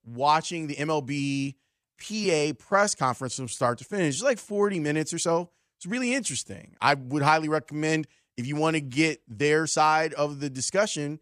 watching the MLB PA press conference from start to finish. It's like 40 minutes or so. It's really interesting. I would highly recommend if you want to get their side of the discussion